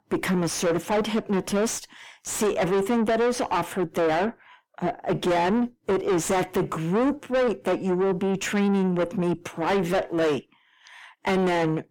become a certified hypnotist, see everything that is offered there. Uh, Again, it is at the group rate that you will be training with me privately. And then